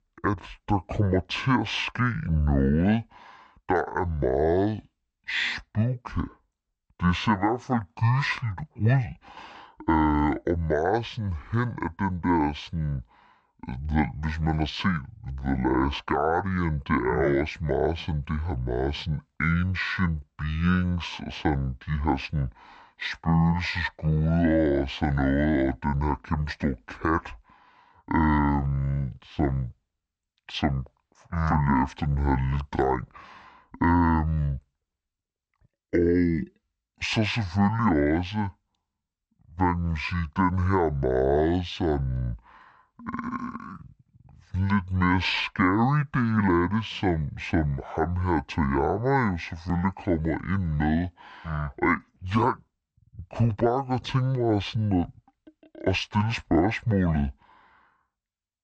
at der kommer til at ske noget, der er meget spooky. Det ser i hvert fald gyselt ud, øh, og meget sådan hen af den der, sådan, the, hvis man har set The Last Guardian, det er mm. også meget sådan det her meget sådan ancient beings, og sådan de her sådan spøgelsesguder og sådan noget, og den her kæmpe store kat, øh, som, som mm. følger efter den her lille dreng. Øh, og så selvfølgelig også, hvad kan man sige, den her meget sådan, øh, en lidt mere scary del af det, som, som ham her Toyama jo selvfølgelig kommer ind med. Mm. Og jeg kunne bare godt tænke mig sådan at, at stille spørgsmålet.